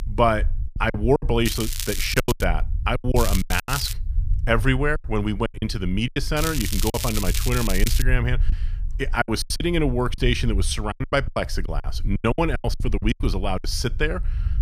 but I wore a blazer that showed that. I wore a mask everywhere when we went into the media center. You can go up onto my Twitter, my Instagram hand. I was sitting in a workstation that was surrounded by plexiglass. No one else for the week was allowed to sit there.